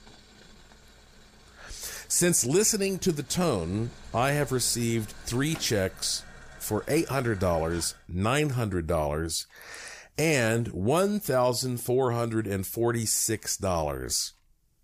Since listening to the tone, I have received 3 checks for $800, $900, and